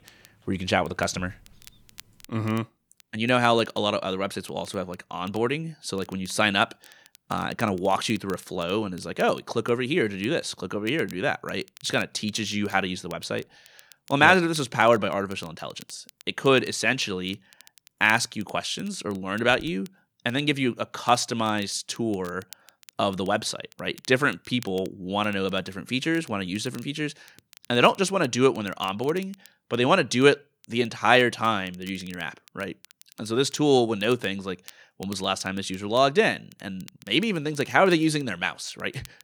where you can chat with a customer. Mm-hmm. And you know how like a lot of other websites will also have like onboarding. So like when you sign up, uh, it kind of walks you through a flow and is like, oh, click over here to do this, click over here to do that, right? It just kind of teaches you how to use the website. Well, imagine yeah. if this was powered by artificial intelligence. It could essentially ask you questions or learn about you and then give you a customized tour. Of the website, right? Different people want to know about different features, want to use different features, and they don't just want to do it when they're onboarding, but they want to do it the entire time they're using your app, right? And so this tool would know things like when was the last time this user logged in, and maybe even things like how are they using their mouse, right?